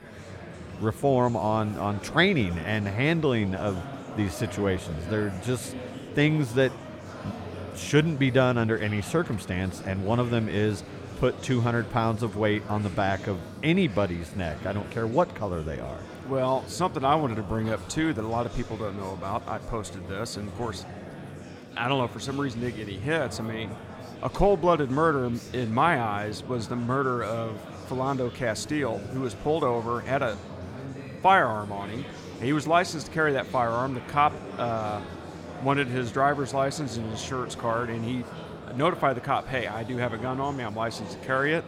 reform on on training and handling of these situations they're just things that shouldn't be done under any circumstance and one of them is Put 200 pounds of weight on the back of anybody's neck. I don't care what color they are. Well, something I wanted to bring up too that a lot of people don't know about. I posted this, and of course, I don't know for some reason they get any hits. I mean, a cold-blooded murder in my eyes was the murder of Philando Castile, who was pulled over had a firearm on him, and he was licensed to carry that firearm. The cop uh, wanted his driver's license and his insurance card, and he. Notify the cop. Hey, I do have a gun on me. I'm licensed to carry it.